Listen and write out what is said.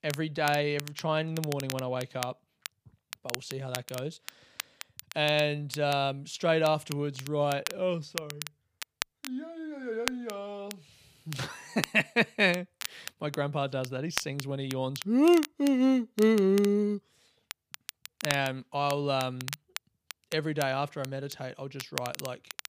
every day every trying in the morning when I wake up but we'll see how that goes and um, straight afterwards right oh sorry yeah my grandpa does that he sings when he yawns. and i'll um every day after i meditate i'll just write like